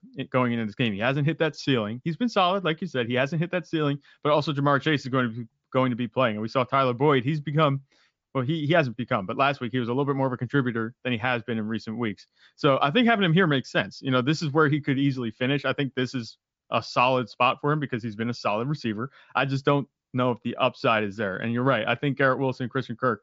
going into this game. He hasn't hit that ceiling. He's been solid, like you said. He hasn't hit that ceiling. But also Jamar Chase is going to be going to be playing. And we saw Tyler Boyd. He's become well, he he hasn't become, but last week he was a little bit more of a contributor than he has been in recent weeks. So I think having him here makes sense. You know, this is where he could easily finish. I think this is a solid spot for him because he's been a solid receiver. I just don't know if the upside is there. And you're right. I think Garrett Wilson and Christian Kirk